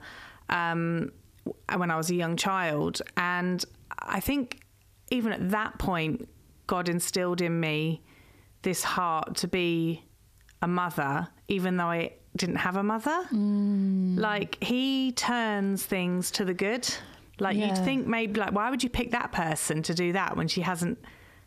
um, when I was a young child. And I think even at that point, God instilled in me this heart to be a mother, even though I. Didn't have a mother. Mm. Like he turns things to the good. Like yeah. you'd think maybe like why would you pick that person to do that when she hasn't